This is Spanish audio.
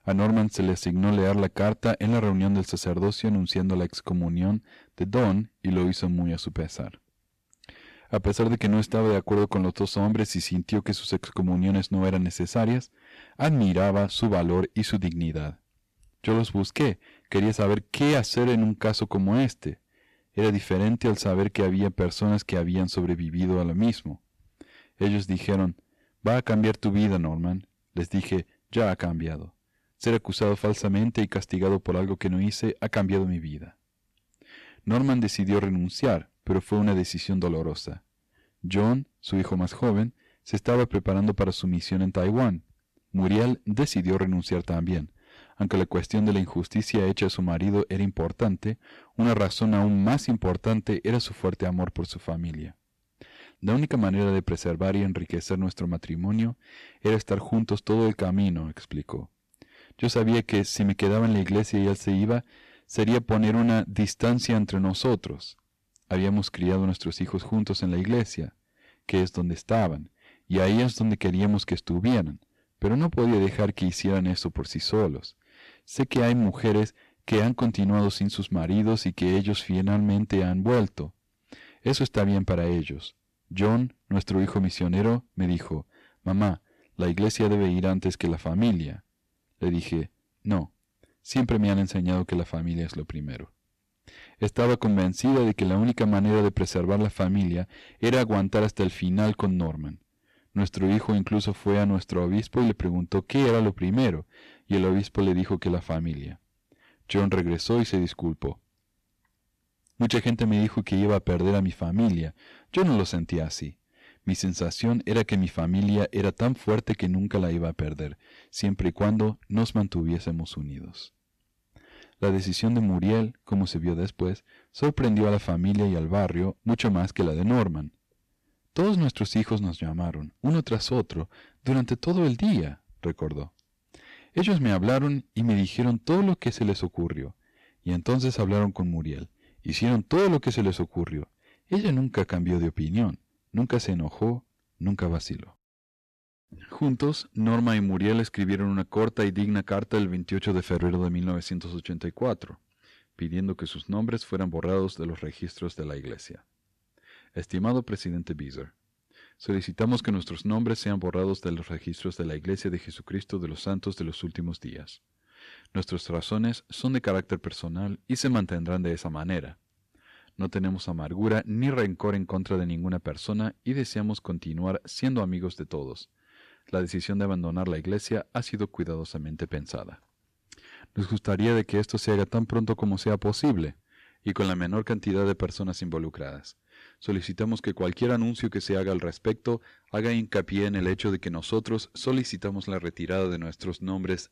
A Norman se le asignó leer la carta en la reunión del sacerdocio anunciando la excomunión de Don, y lo hizo muy a su pesar. A pesar de que no estaba de acuerdo con los dos hombres y sintió que sus excomuniones no eran necesarias, admiraba su valor y su dignidad. Yo los busqué, quería saber qué hacer en un caso como este. Era diferente al saber que había personas que habían sobrevivido a lo mismo. Ellos dijeron Va a cambiar tu vida, Norman. Les dije, ya ha cambiado. Ser acusado falsamente y castigado por algo que no hice ha cambiado mi vida. Norman decidió renunciar, pero fue una decisión dolorosa. John, su hijo más joven, se estaba preparando para su misión en Taiwán. Muriel decidió renunciar también aunque la cuestión de la injusticia hecha a su marido era importante, una razón aún más importante era su fuerte amor por su familia. La única manera de preservar y enriquecer nuestro matrimonio era estar juntos todo el camino, explicó. Yo sabía que si me quedaba en la iglesia y él se iba, sería poner una distancia entre nosotros. Habíamos criado a nuestros hijos juntos en la iglesia, que es donde estaban, y ahí es donde queríamos que estuvieran, pero no podía dejar que hicieran eso por sí solos. Sé que hay mujeres que han continuado sin sus maridos y que ellos finalmente han vuelto. Eso está bien para ellos. John, nuestro hijo misionero, me dijo: Mamá, la iglesia debe ir antes que la familia. Le dije: No, siempre me han enseñado que la familia es lo primero. Estaba convencida de que la única manera de preservar la familia era aguantar hasta el final con Norman. Nuestro hijo incluso fue a nuestro obispo y le preguntó qué era lo primero y el obispo le dijo que la familia. John regresó y se disculpó. Mucha gente me dijo que iba a perder a mi familia. Yo no lo sentía así. Mi sensación era que mi familia era tan fuerte que nunca la iba a perder, siempre y cuando nos mantuviésemos unidos. La decisión de Muriel, como se vio después, sorprendió a la familia y al barrio mucho más que la de Norman. Todos nuestros hijos nos llamaron, uno tras otro, durante todo el día, recordó. Ellos me hablaron y me dijeron todo lo que se les ocurrió. Y entonces hablaron con Muriel. Hicieron todo lo que se les ocurrió. Ella nunca cambió de opinión. Nunca se enojó. Nunca vaciló. Juntos, Norma y Muriel escribieron una corta y digna carta el 28 de febrero de 1984, pidiendo que sus nombres fueran borrados de los registros de la Iglesia. Estimado presidente Beezer, Solicitamos que nuestros nombres sean borrados de los registros de la Iglesia de Jesucristo de los Santos de los últimos días. Nuestras razones son de carácter personal y se mantendrán de esa manera. No tenemos amargura ni rencor en contra de ninguna persona y deseamos continuar siendo amigos de todos. La decisión de abandonar la Iglesia ha sido cuidadosamente pensada. Nos gustaría de que esto se haga tan pronto como sea posible y con la menor cantidad de personas involucradas. Solicitamos que cualquier anuncio que se haga al respecto haga hincapié en el hecho de que nosotros solicitamos la retirada de nuestros nombres